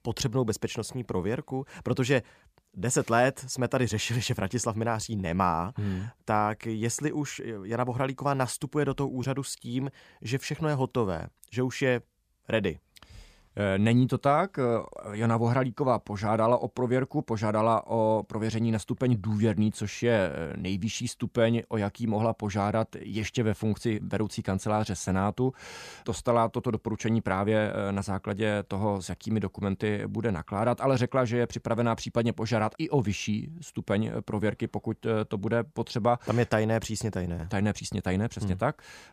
potřebnou bezpečnostní prověrku, protože Deset let jsme tady řešili, že Vratislav Mináří nemá, hmm. tak jestli už Jana Bohralíková nastupuje do toho úřadu s tím, že všechno je hotové, že už je ready, Není to tak. Jana Vohralíková požádala o prověrku, požádala o prověření na stupeň důvěrný, což je nejvyšší stupeň, o jaký mohla požádat ještě ve funkci vedoucí kanceláře Senátu. Dostala toto doporučení právě na základě toho, s jakými dokumenty bude nakládat, ale řekla, že je připravená případně požádat i o vyšší stupeň prověrky, pokud to bude potřeba. Tam je tajné, přísně tajné. Tajné, přísně tajné, přesně hmm. tak.